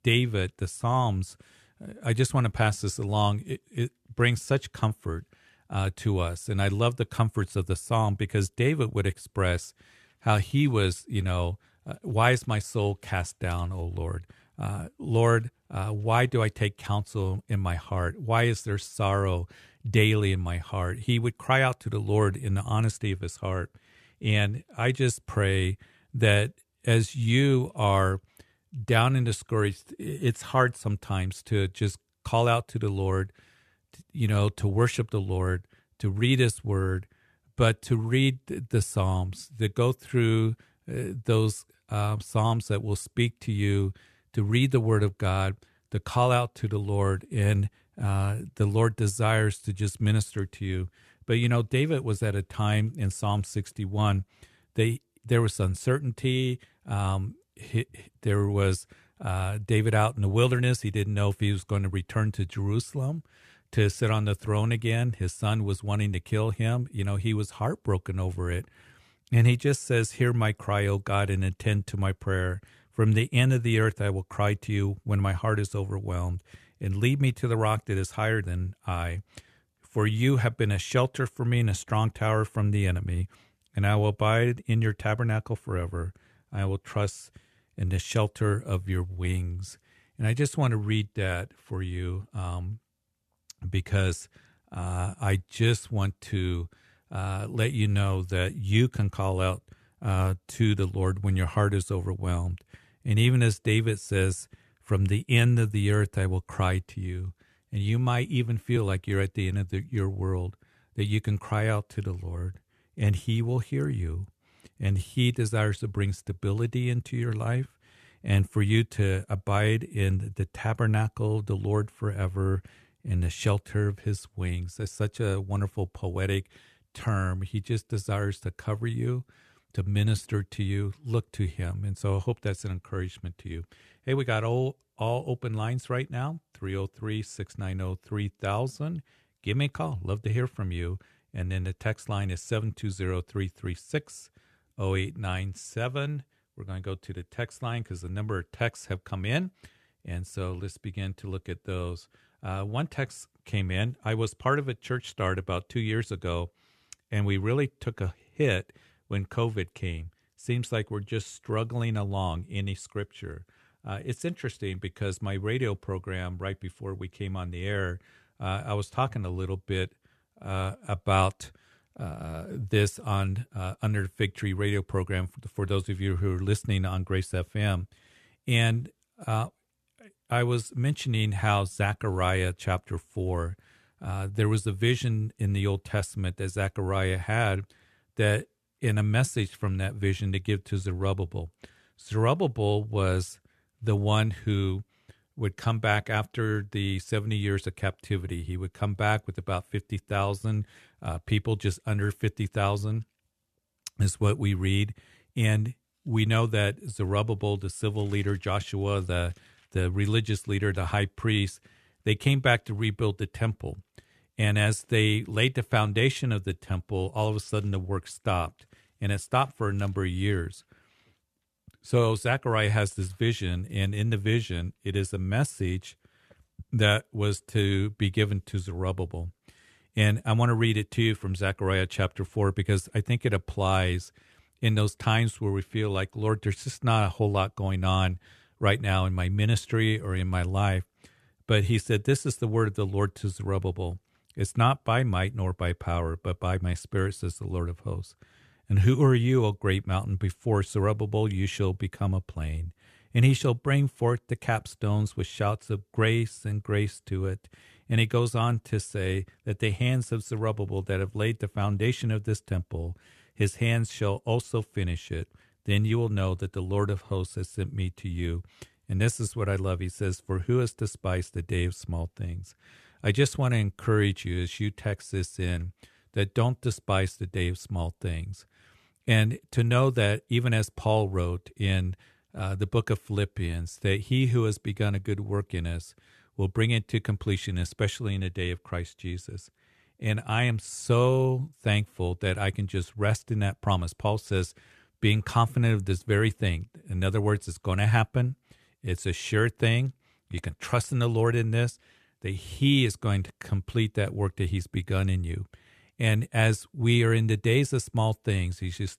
David, the Psalms, uh, I just want to pass this along, it, it brings such comfort uh, to us. And I love the comforts of the Psalm because David would express how he was, you know, uh, why is my soul cast down, O Lord? Uh, Lord, uh, why do I take counsel in my heart? Why is there sorrow? daily in my heart he would cry out to the lord in the honesty of his heart and i just pray that as you are down and discouraged it's hard sometimes to just call out to the lord you know to worship the lord to read his word but to read the psalms that go through those uh, psalms that will speak to you to read the word of god to call out to the lord in uh, the Lord desires to just minister to you, but you know David was at a time in psalm sixty one they there was uncertainty um he, there was uh David out in the wilderness he didn't know if he was going to return to Jerusalem to sit on the throne again, his son was wanting to kill him, you know he was heartbroken over it, and he just says, "Hear my cry, O God, and attend to my prayer from the end of the earth. I will cry to you when my heart is overwhelmed." And lead me to the rock that is higher than I. For you have been a shelter for me and a strong tower from the enemy, and I will abide in your tabernacle forever. I will trust in the shelter of your wings. And I just want to read that for you um, because uh, I just want to uh, let you know that you can call out uh, to the Lord when your heart is overwhelmed. And even as David says, from the end of the earth i will cry to you and you might even feel like you're at the end of the, your world that you can cry out to the lord and he will hear you and he desires to bring stability into your life and for you to abide in the tabernacle of the lord forever in the shelter of his wings that's such a wonderful poetic term he just desires to cover you to minister to you look to him and so i hope that's an encouragement to you hey we got all all open lines right now 303-690-3000 give me a call love to hear from you and then the text line is 720-336-0897 we're going to go to the text line because the number of texts have come in and so let's begin to look at those uh, one text came in i was part of a church start about two years ago and we really took a hit when COVID came, seems like we're just struggling along any scripture. Uh, it's interesting because my radio program, right before we came on the air, uh, I was talking a little bit uh, about uh, this on uh, Under the Fig Tree radio program for those of you who are listening on Grace FM. And uh, I was mentioning how Zechariah chapter 4, uh, there was a vision in the Old Testament that Zechariah had that. In a message from that vision to give to Zerubbabel. Zerubbabel was the one who would come back after the 70 years of captivity. He would come back with about 50,000 uh, people, just under 50,000 is what we read. And we know that Zerubbabel, the civil leader, Joshua, the, the religious leader, the high priest, they came back to rebuild the temple. And as they laid the foundation of the temple, all of a sudden the work stopped. And it stopped for a number of years. So Zechariah has this vision, and in the vision, it is a message that was to be given to Zerubbabel. And I want to read it to you from Zechariah chapter 4 because I think it applies in those times where we feel like, Lord, there's just not a whole lot going on right now in my ministry or in my life. But he said, This is the word of the Lord to Zerubbabel. It's not by might nor by power, but by my spirit, says the Lord of hosts. And who are you, O great mountain? Before Zerubbabel, you shall become a plain. And he shall bring forth the capstones with shouts of grace and grace to it. And he goes on to say that the hands of Zerubbabel that have laid the foundation of this temple, his hands shall also finish it. Then you will know that the Lord of hosts has sent me to you. And this is what I love. He says, For who has despised the day of small things? I just want to encourage you as you text this in that don't despise the day of small things. And to know that, even as Paul wrote in uh, the book of Philippians, that he who has begun a good work in us will bring it to completion, especially in the day of Christ Jesus. And I am so thankful that I can just rest in that promise. Paul says, being confident of this very thing. In other words, it's going to happen, it's a sure thing. You can trust in the Lord in this, that he is going to complete that work that he's begun in you. And as we are in the days of small things, he's just,